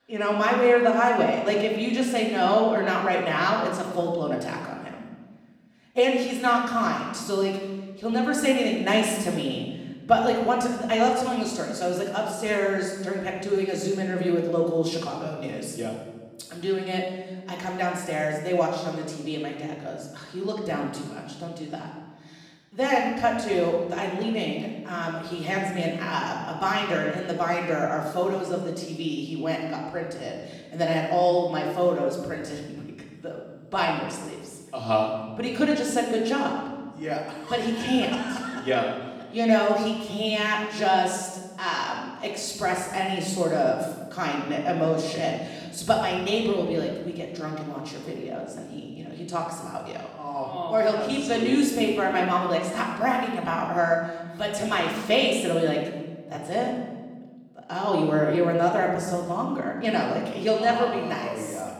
you know, my way or the highway. Like, if you just say no or not right now, it's a full blown attack on him. And he's not kind. So, like, he'll never say anything nice to me. But, like, once t- I love telling the story. So, I was like upstairs during pa- doing a Zoom interview with local Chicago news. Yeah. I'm doing it. I come downstairs. They watch it on the TV. And my dad goes, You look down too much. Don't do that. Then, cut to I'm leaving. Um, he hands me an, um, a binder, and in the binder are photos of the TV. He went and got printed. And then I had all my photos printed in like the binder sleeves. Uh huh. But he could have just said, Good job. Yeah. But he can't. yeah you know he can't just um, express any sort of kind emotion so, but my neighbor will be like we get drunk and watch your videos and he you know he talks about you oh, or he'll keep the sweet. newspaper and my mom will be like stop bragging about her but to my face it'll be like that's it oh you were you were another episode longer you know like he'll never oh, be nice oh yeah